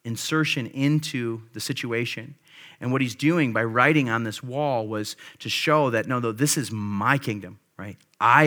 insertion into the situation. And what he's doing by writing on this wall was to show that, no, no, this is my kingdom, right?